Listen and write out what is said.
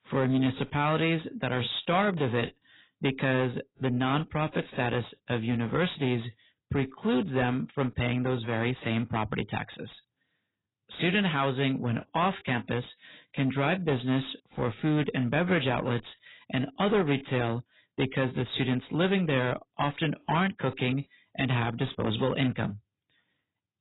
for municipalities that are starved of it because the nonprofit status of universities precludes them from paying those very same property taxes. Student housing when off campus can drive business for food and beverage outlets and other retail because the students living there often aren't cooking and have disposable income.